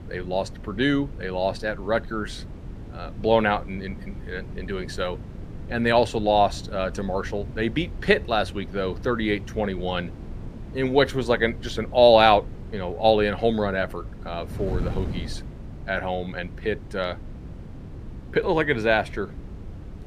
they lost to Purdue. They lost at Rutgers, uh, blown out in in, in in doing so. And they also lost uh, to Marshall. They beat Pitt last week, though, 38 21, in which was like an just an all out, you know, all in home run effort uh, for the Hokies at home. And Pitt uh Pitt looked like a disaster.